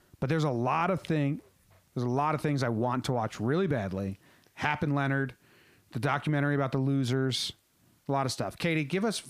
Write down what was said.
But there's a lot of thing there's a lot of things I want to watch really badly. Happen, Leonard, the documentary about the losers, a lot of stuff. Katie, give us